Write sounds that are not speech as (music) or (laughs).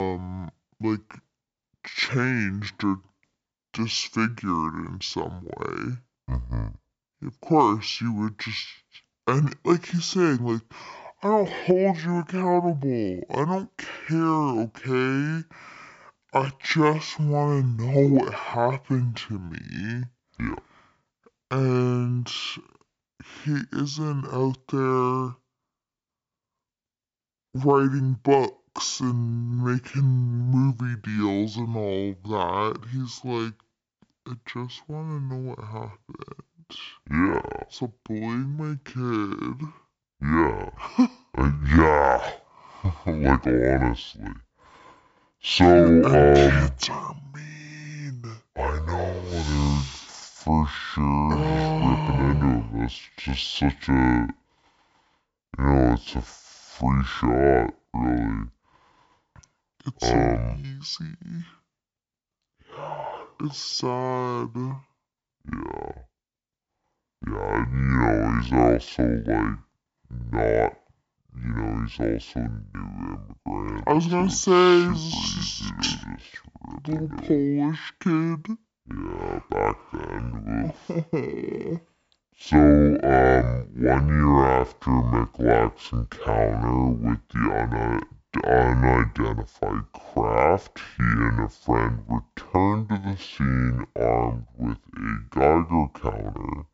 like changed or disfigured in some way. Mm-hmm. Of course, you would just, and like he's saying, like, I don't hold you accountable. I don't care, okay? I just want to know what happened to me. Yeah. And he isn't out there. Writing books and making movie deals and all of that. He's like, I just want to know what happened. Yeah. So, bullying my kid. Yeah. (laughs) uh, yeah. (laughs) like, honestly. So, yeah, and um, kids are mean. I know. They're for sure (sighs) just ripping into him. That's just such a, you know, it's a free shot, really. It's um, so easy. Yeah. It's sad. Yeah. Yeah. And, you know, he's also like, not you know he's also a new immigrant I was going to so say super it's easy to just rip it little into polish him. kid yeah back then so um one year after McLack's encounter with the un- unidentified craft he and a friend returned to the scene armed with a geiger counter